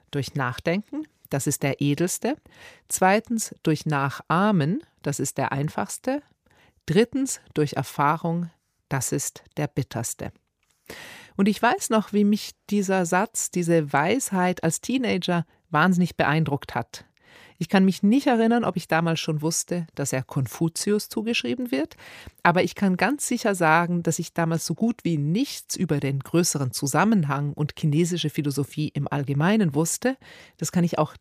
durch Nachdenken, das ist der Edelste. Zweitens durch Nachahmen, das ist der Einfachste. Drittens durch Erfahrung, das ist der Bitterste. Und ich weiß noch, wie mich dieser Satz, diese Weisheit als Teenager wahnsinnig beeindruckt hat. Ich kann mich nicht erinnern, ob ich damals schon wusste, dass er Konfuzius zugeschrieben wird. Aber ich kann ganz sicher sagen, dass ich damals so gut wie nichts über den größeren Zusammenhang und chinesische Philosophie im Allgemeinen wusste. Das kann ich auch